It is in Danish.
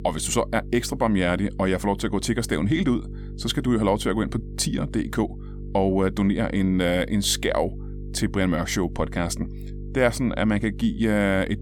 Og hvis du så er ekstra barmhjertig, og jeg får lov til at gå tickerstaven helt ud, så skal du jo have lov til at gå ind på tier.dk og donere en, en skærv til Brian Mørk Show podcasten. Det er sådan, at man kan give et